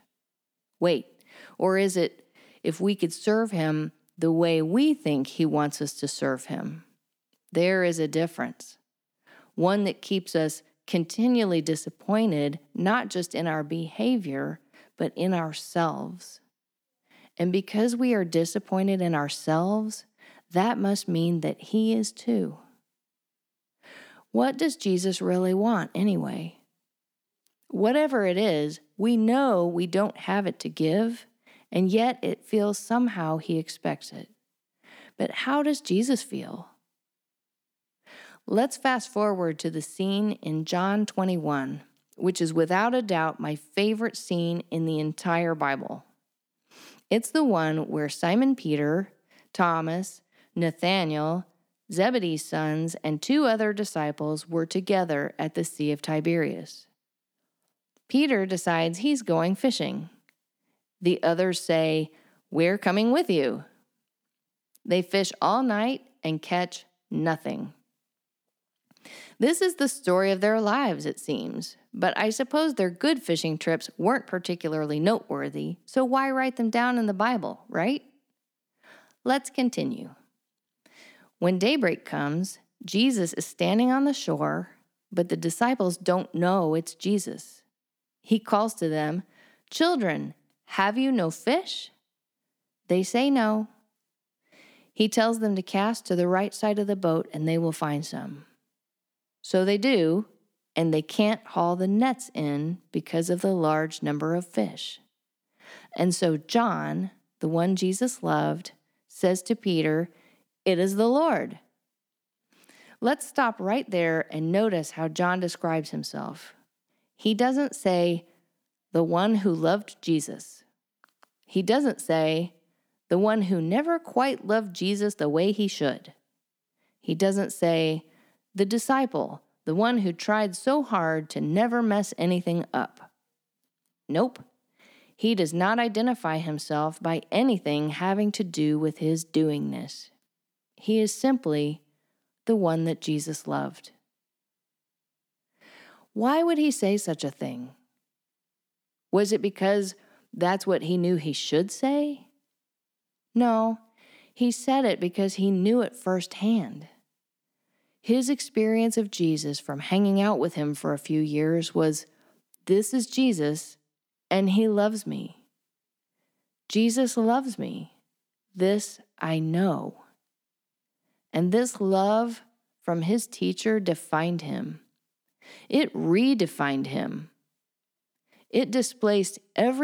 Wait, or is it if we could serve him? The way we think he wants us to serve him. There is a difference, one that keeps us continually disappointed, not just in our behavior, but in ourselves. And because we are disappointed in ourselves, that must mean that he is too. What does Jesus really want, anyway? Whatever it is, we know we don't have it to give. And yet it feels somehow he expects it. But how does Jesus feel? Let's fast forward to the scene in John 21, which is without a doubt my favorite scene in the entire Bible. It's the one where Simon Peter, Thomas, Nathaniel, Zebedee's sons, and two other disciples were together at the Sea of Tiberias. Peter decides he's going fishing. The others say, We're coming with you. They fish all night and catch nothing. This is the story of their lives, it seems, but I suppose their good fishing trips weren't particularly noteworthy, so why write them down in the Bible, right? Let's continue. When daybreak comes, Jesus is standing on the shore, but the disciples don't know it's Jesus. He calls to them, Children, Have you no fish? They say no. He tells them to cast to the right side of the boat and they will find some. So they do, and they can't haul the nets in because of the large number of fish. And so John, the one Jesus loved, says to Peter, It is the Lord. Let's stop right there and notice how John describes himself. He doesn't say, The one who loved Jesus. He doesn't say, the one who never quite loved Jesus the way he should. He doesn't say, the disciple, the one who tried so hard to never mess anything up. Nope. He does not identify himself by anything having to do with his doing this. He is simply the one that Jesus loved. Why would he say such a thing? Was it because that's what he knew he should say? No, he said it because he knew it firsthand. His experience of Jesus from hanging out with him for a few years was this is Jesus, and he loves me. Jesus loves me. This I know. And this love from his teacher defined him, it redefined him it displaced